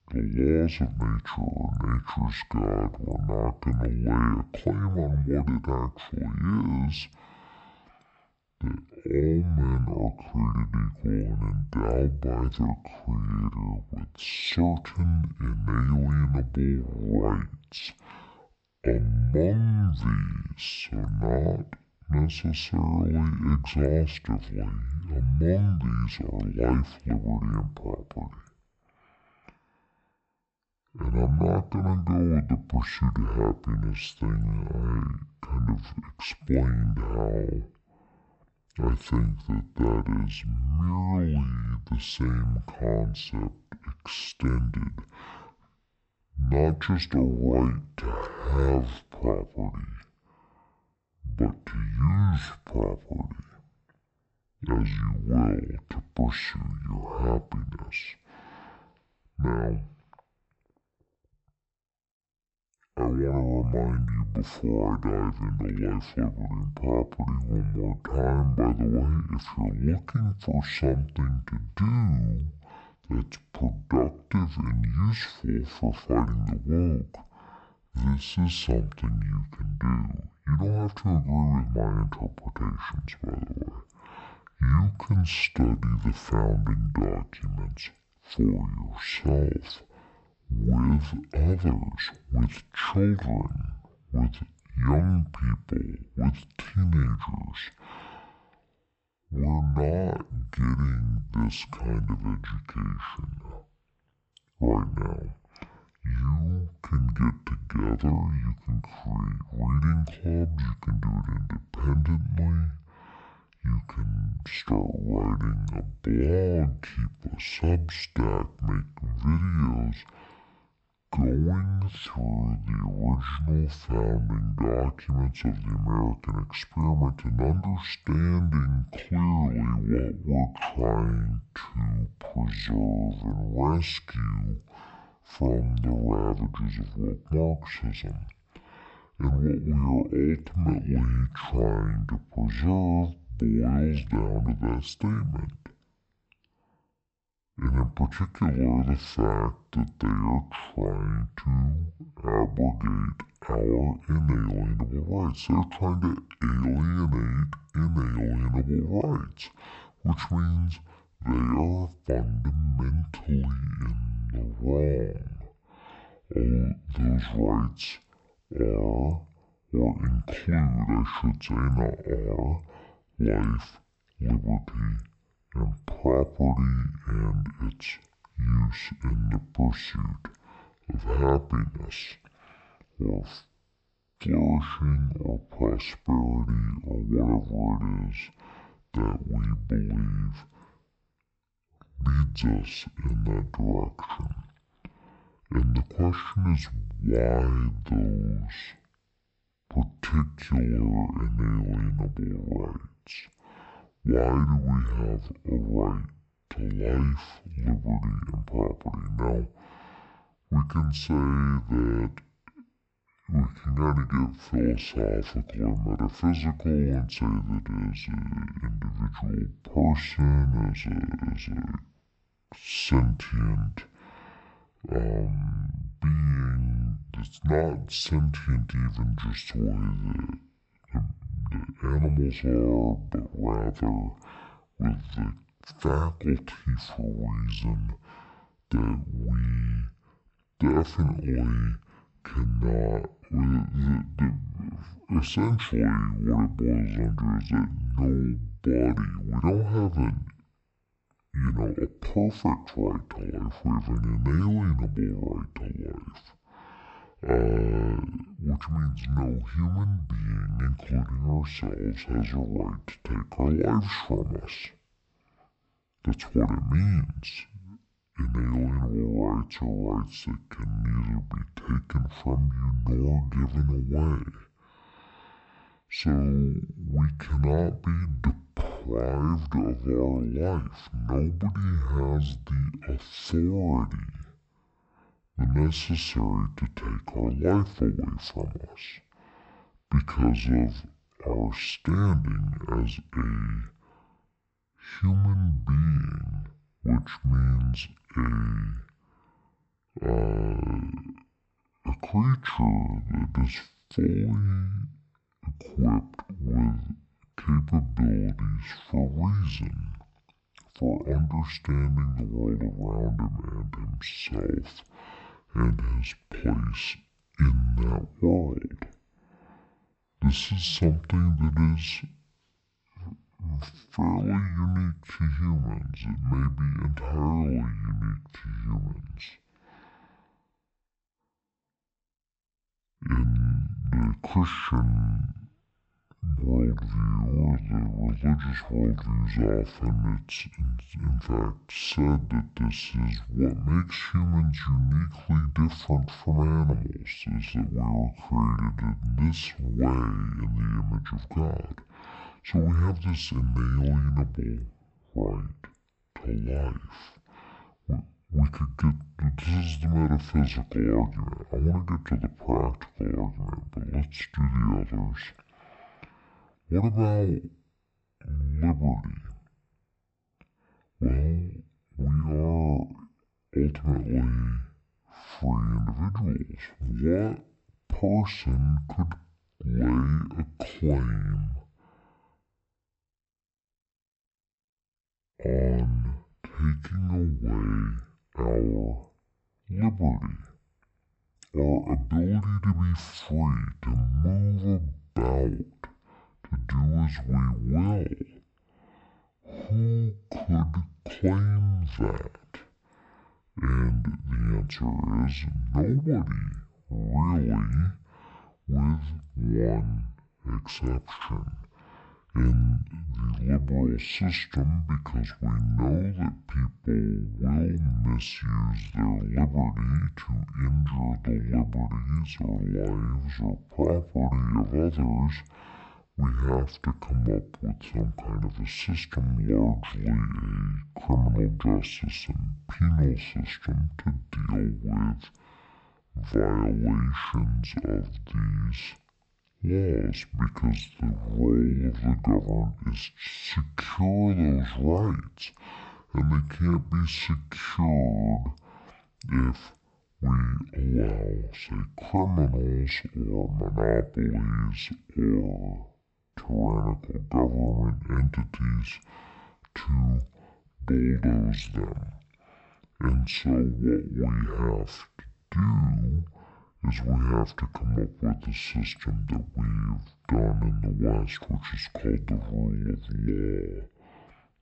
the laws of nature or nature's God. We're not going to lay a claim on what it actually is, that all men are created equal and endowed by their creator with certain inalienable rights. Among these, so not necessarily exhaustively, among these are life, liberty, and property. And I'm not going to go with the pursuit of happiness thing. I kind of explained how. I think that that is merely the same concept extended. Not just a right to have property, but to use property as you will to pursue your happiness. Now, I want to remind you before I dive into life, liberty, and property one more time, by the way, if you're looking for something to do that's productive and useful for fighting the woke, this is something you can do. You don't have to agree with my interpretations, by the way. You can study the founding documents for yourself. With others, with children, with young people, with teenagers. We're not getting this kind of education right now. You can get together, you can create reading clubs, you can do it independently, you can start writing a blog, keep a Substack, make videos. Going through the original founding documents of the American experiment and understanding clearly what we're trying to preserve and rescue from the ravages of woke Marxism. And what we are ultimately trying to preserve boils down to that statement. And in particular, the fact that they are trying to abrogate our inalienable rights. They're trying to alienate inalienable rights, which means they are fundamentally in the wrong. Oh, those rights are, or include, I should say, not are, life, liberty, and property and its use in the pursuit of happiness or flourishing or prosperity or whatever it is that we believe leads us in that direction. and the question is why those particular inalienable rights? why do we have a right to life, liberty, and property? now, we can say that we can kind of get philosophical or metaphysical and say that as an individual person, as a, as a sentient, um, being that's not sentient even just the way that the, the animals are, but rather with the faculty for reason that we definitely cannot, the, the, essentially, what it boils down to is that nobody, we don't have, an, you know a perfect right to life. We have an inalienable right to life, uh, which means no human being, including ourselves, has a right to take our lives from us. That's what it means. Inalienable rights are rights that can neither be taken from you nor given away so we cannot be deprived of our life. nobody has the authority, the necessary to take our life away from us because of our standing as a human being, which means a, uh, a creature that is fully equipped with capabilities for reason, for understanding the world around him and himself and his place in that world. this is something that is fairly unique to humans. it may be entirely unique to humans. In the Christian worldview or the religious worldviews, often it's in fact said that this is what makes humans uniquely different from animals is that we were created in this way in the image of God. So we have this inalienable right to life. We, we could get this is the metaphysical argument. I want to get to the practical argument, but let's do the others. What about liberty? Well, we are ultimately free individuals. What person could lay a claim? On taking away our liberty, our ability to be free, to move about, to do as we will. Who could claim that? And the answer is nobody, really, with one exception. In the liberal system, because we know that people will misuse their liberty to injure the liberties or lives or property of others, we have to come up with some kind of a system, largely a criminal justice and penal system, to deal with violations of these. Laws because the role of the government is to secure those rights. And they can't be secured if we allow, say, criminals or monopolies or tyrannical government entities to bulldoze them. And so, what we have to do is we have to come up with a system that we've done in the West, which is called the rule of law.